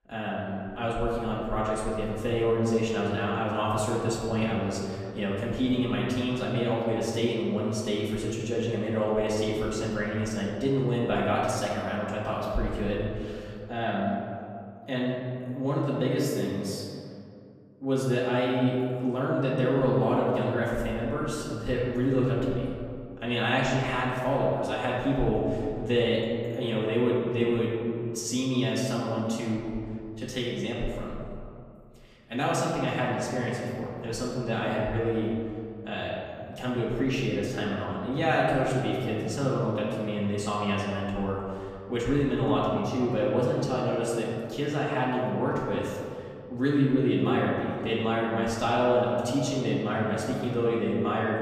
Um, I was working on projects with the FFA organization. I was an I was an officer at this point. I was you know competing in my teams. I made it all the way to state in one state for citrus judging. I made it all the way to state for extemporaneous, and I didn't win, but I got to second round, which I thought was pretty good. Um, and one of the biggest things was that i learned that there were a lot of younger ffa members that really looked up to me i mean i actually had followers i had people that you know they would they would see me as someone to to take example from and that was something i hadn't experienced before it was something that i had really uh, come to appreciate as time went on and yeah i coached the beef kids and some of them looked up to me and they saw me as a mentor which really meant a lot to me too but it wasn't until i noticed that kids i hadn't even worked with Really, really admired me. They admired my style of teaching. They admired my speaking ability. They admired